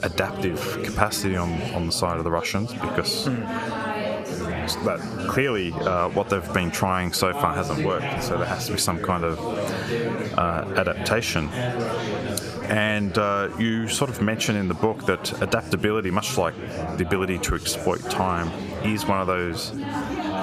adaptive capacity on on the side of the Russians, because mm. that clearly uh what they've been trying so far hasn't worked, and so there has to be some kind of uh, adaptation. And uh, you sort of mention in the book that adaptability, much like the ability to exploit time, is one of those